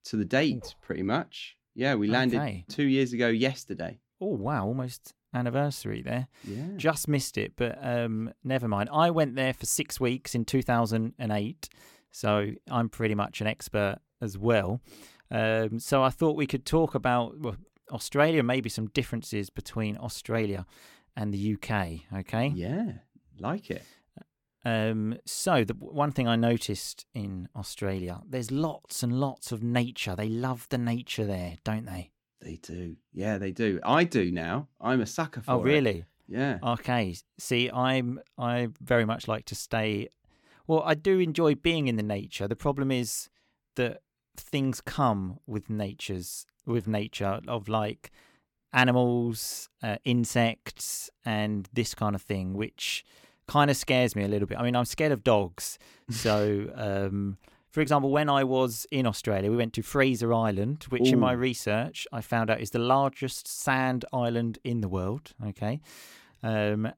to the date, pretty much. Yeah, we landed okay. two years ago yesterday. Oh, wow, almost anniversary there. Yeah, just missed it, but um, never mind. I went there for six weeks in 2008, so I'm pretty much an expert as well. Um, so I thought we could talk about well, Australia, maybe some differences between Australia and the UK. Okay, yeah, like it. Um. So the one thing I noticed in Australia, there's lots and lots of nature. They love the nature there, don't they? They do. Yeah, they do. I do now. I'm a sucker for it. Oh, really? It. Yeah. Okay. See, I'm. I very much like to stay. Well, I do enjoy being in the nature. The problem is that things come with nature's with nature of like animals, uh, insects, and this kind of thing, which kind of scares me a little bit i mean i'm scared of dogs so um, for example when i was in australia we went to fraser island which Ooh. in my research i found out is the largest sand island in the world okay um,